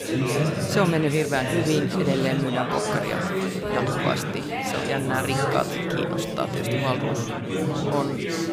se on mennyt hirveän hyvin, edelleen myydään pokkaria jatkuvasti. Se on jännää, rikkaat kiinnostaa. Tietysti Valruus on